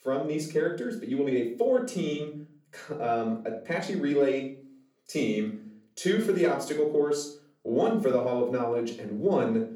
these characters, but you will need a four team um, Apache Relay team two for the Obstacle Course, one for the Hall of Knowledge, and one